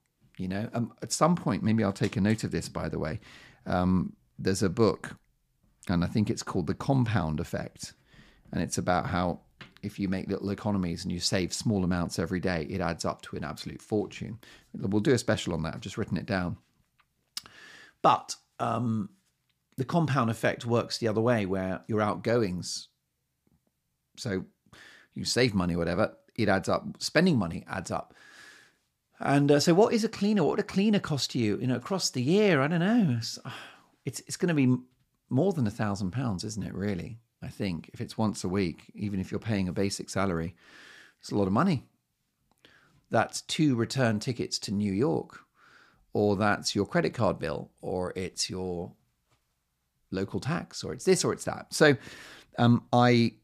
you know. Um, at some point, maybe I'll take a note of this, by the way. Um, there's a book, and I think it's called The Compound Effect. And it's about how if you make little economies and you save small amounts every day, it adds up to an absolute fortune. We'll do a special on that. I've just written it down. But um, the compound effect works the other way, where your outgoings, so you save money, whatever, it adds up, spending money adds up. And uh, so what is a cleaner? What would a cleaner cost you, you know, across the year? I don't know. It's, it's going to be more than a thousand pounds, isn't it? Really? I think if it's once a week, even if you're paying a basic salary, it's a lot of money. That's two return tickets to New York or that's your credit card bill or it's your local tax or it's this or it's that. So um, I